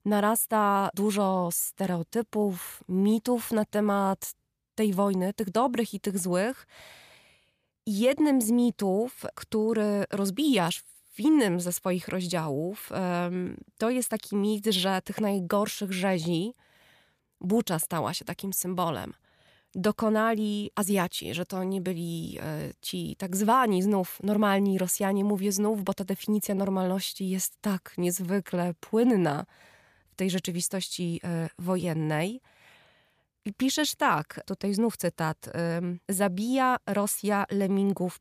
narasta dużo stereotypów, mitów na temat tej wojny, tych dobrych i tych złych. Jednym z mitów, który rozbijasz w innym ze swoich rozdziałów, y, to jest taki mit, że tych najgorszych rzezi, Bucza stała się takim symbolem. Dokonali Azjaci, że to nie byli ci tak zwani znów normalni Rosjanie mówię znów, bo ta definicja normalności jest tak niezwykle płynna w tej rzeczywistości wojennej. I piszesz tak, tutaj znów cytat: zabija Rosja lemingów